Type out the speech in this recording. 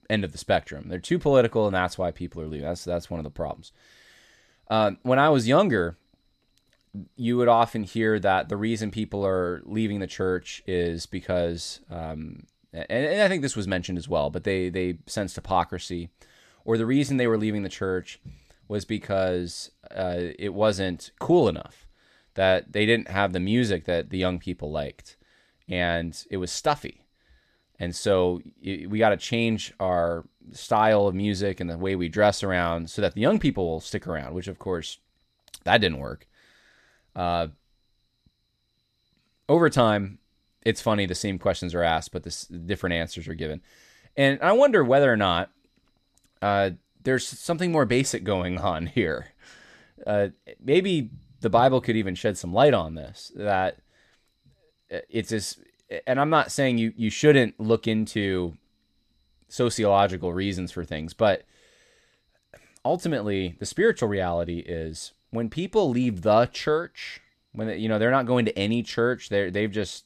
end of the spectrum. They're too political, and that's why people are leaving. That's, that's one of the problems. Uh, when I was younger, you would often hear that the reason people are leaving the church is because, um, and, and I think this was mentioned as well, but they, they sensed hypocrisy, or the reason they were leaving the church was because uh, it wasn't cool enough, that they didn't have the music that the young people liked and it was stuffy and so we got to change our style of music and the way we dress around so that the young people will stick around which of course that didn't work uh, over time it's funny the same questions are asked but the different answers are given and i wonder whether or not uh, there's something more basic going on here uh, maybe the bible could even shed some light on this that it's this, and I'm not saying you, you shouldn't look into sociological reasons for things, but ultimately, the spiritual reality is when people leave the church, when they, you know they're not going to any church, they they've just